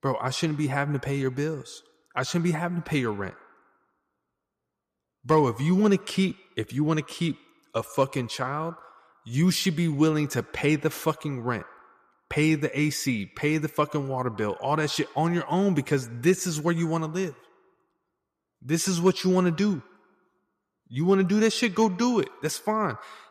bro. I shouldn't be having to pay your bills. I shouldn't be having to pay your rent. Bro, if you want to keep, if you want to keep a fucking child, you should be willing to pay the fucking rent, pay the AC, pay the fucking water bill, all that shit on your own because this is where you want to live. This is what you want to do. You want to do that shit? Go do it. That's fine.